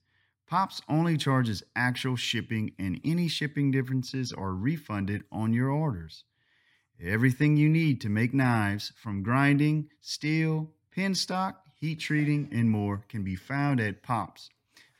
Pops only charges actual shipping and any shipping differences are refunded on your orders. Everything you need to make knives from grinding, steel, penstock, heat treating, and more can be found at Pops.